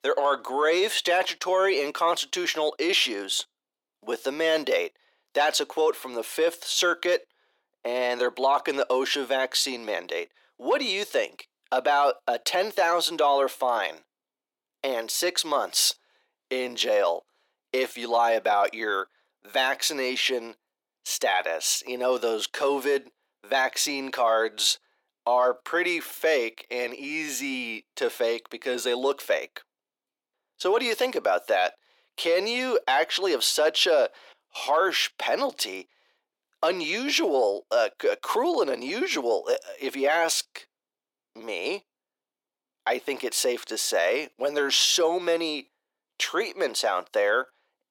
there are grave statutory and constitutional issues with the mandate. That's a quote from the Fifth Circuit, and they're blocking the OSHA vaccine mandate. What do you think about a $10,000 fine and six months in jail if you lie about your vaccination status? You know, those COVID vaccine cards are pretty fake and easy to fake because they look fake. So what do you think about that? Can you actually have such a harsh penalty? Unusual, uh, cruel and unusual. If you ask me, I think it's safe to say when there's so many treatments out there,